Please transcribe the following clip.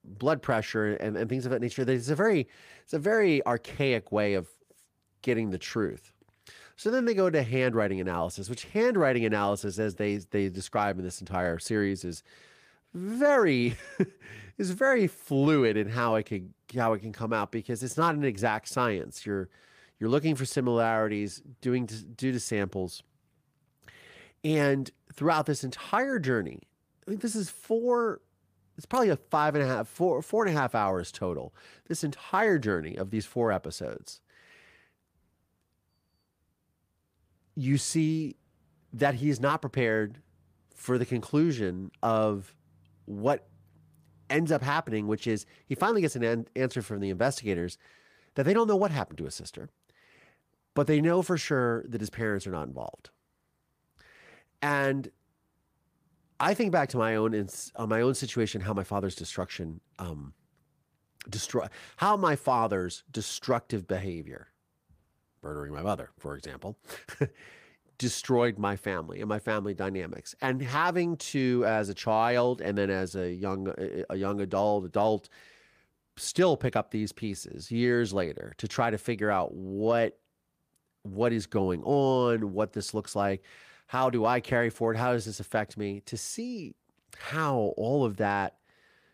blood pressure and and things of that nature. It's a very it's a very archaic way of getting the truth. So then they go to handwriting analysis, which handwriting analysis as they they describe in this entire series is very is very fluid in how it could, how it can come out because it's not an exact science you're you're looking for similarities doing due, due to samples and throughout this entire journey, i think this is four it's probably a five and a half four four and a half hours total this entire journey of these four episodes, you see that he is not prepared for the conclusion of what ends up happening, which is he finally gets an, an answer from the investigators that they don't know what happened to his sister, but they know for sure that his parents are not involved. And I think back to my own ins- uh, my own situation, how my father's destruction um destroy how my father's destructive behavior, murdering my mother, for example, destroyed my family and my family dynamics. And having to as a child and then as a young a young adult adult still pick up these pieces years later to try to figure out what what is going on, what this looks like, how do I carry forward? How does this affect me? To see how all of that